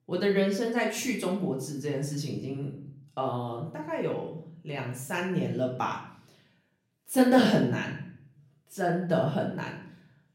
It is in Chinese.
。我的人生在去中国制这件事情，已经呃大概有两三年了吧。真的很难，真的很难。